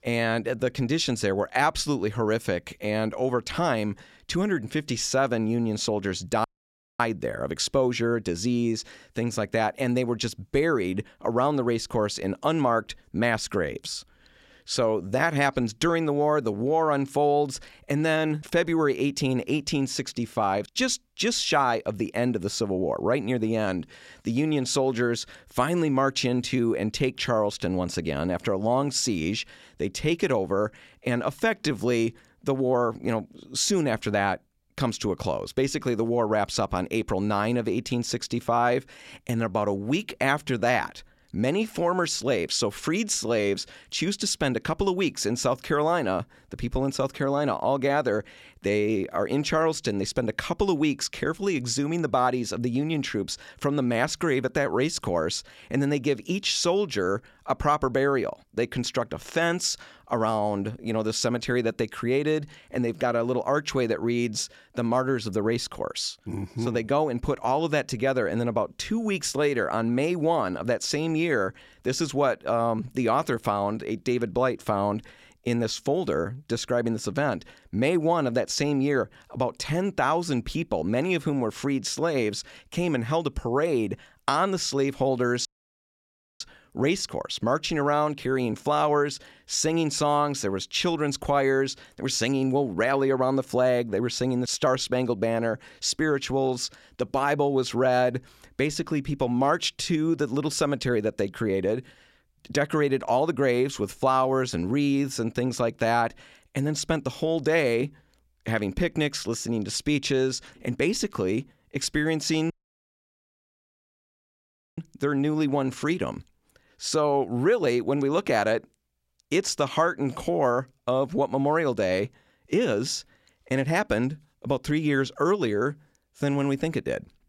And the conditions there were absolutely horrific. And over time, 257 Union soldiers died there of exposure, disease, things like that. And they were just buried around the racecourse in unmarked mass graves. So that happens during the war, the war unfolds, and then February 18 1865, just just shy of the end of the Civil War, right near the end, the Union soldiers finally march into and take Charleston once again after a long siege. They take it over and effectively the war, you know, soon after that comes to a close. Basically the war wraps up on April 9 of 1865 and about a week after that Many former slaves, so freed slaves, choose to spend a couple of weeks in South Carolina. The people in South Carolina all gather. They are in Charleston. They spend a couple of weeks carefully exhuming the bodies of the Union troops from the mass grave at that race course, and then they give each soldier a proper burial they construct a fence around you know the cemetery that they created and they've got a little archway that reads the martyrs of the racecourse mm-hmm. so they go and put all of that together and then about two weeks later on may 1 of that same year this is what um, the author found david blight found in this folder describing this event, May 1 of that same year, about 10,000 people, many of whom were freed slaves, came and held a parade on the slaveholders' race course, marching around, carrying flowers, singing songs. There was children's choirs. They were singing, we'll rally around the flag. They were singing the Star Spangled Banner, spirituals. The Bible was read. Basically, people marched to the little cemetery that they created, decorated all the graves with flowers and wreaths and things like that and then spent the whole day having picnics listening to speeches and basically experiencing their newly won freedom so really when we look at it it's the heart and core of what memorial day is and it happened about 3 years earlier than when we think it did